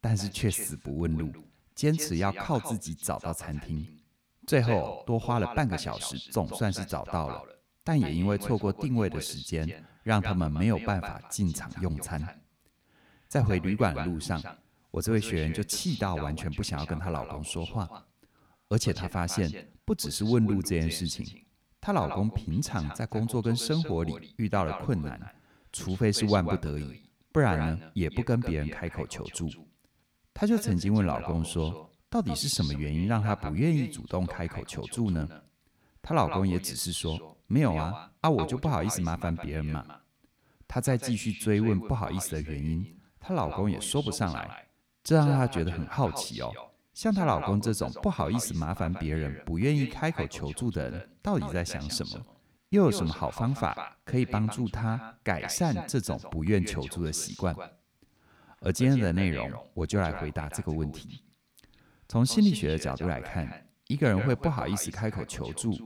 但是却死不问路。坚持要靠自己找到餐厅，最后多花了半个小时，总算是找到了，但也因为错过定位的时间，让他们没有办法进场用餐。在回旅馆的路上，我这位学员就气到完全不想要跟她老公说话，而且她发现不只是问路这件事情，她老公平常在工作跟生活里遇到了困难，除非是万不得已，不然呢也不跟别人开口求助。她就曾经问老公说：“到底是什么原因让她不愿意主动开口求助呢？”她老公也只是说：“没有啊，啊我就不好意思麻烦别人嘛。”她再继续追问不好意思的原因，她老公也说不上来，这让她觉得很好奇哦。像她老公这种不好意思麻烦别人、不愿意开口求助的人，到底在想什么？又有什么好方法可以帮助她改善这种不愿求助的习惯？而今天的内容，我就来回答这个问题。从心理学的角度来看，一个人会不好意思开口求助